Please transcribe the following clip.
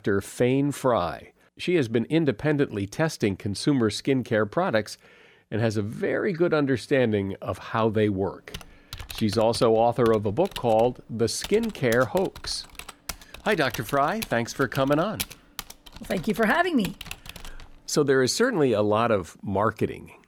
Fain Fry. She has been independently testing consumer skincare products and has a very good understanding of how they work. She's also author of a book called The Skincare Hoax hi dr fry thanks for coming on well thank you for having me so there is certainly a lot of marketing